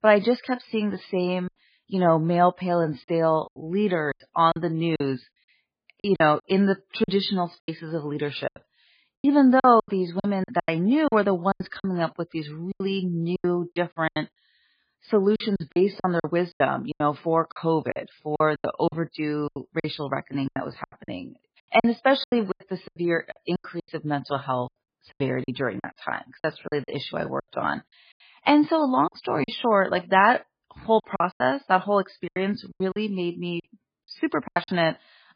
but I just kept seeing the same, you know, male, pale, and stale leaders on the news. You know, in the traditional spaces of leadership, even though these women that I knew were the ones coming up with these really new, different solutions based on their wisdom, you know, for COVID, for the overdue racial reckoning that was happening, and especially with the severe increase of mental health severity during that time, because that's really the issue I worked on. And so, long story short, like that whole process, that whole experience really made me super passionate.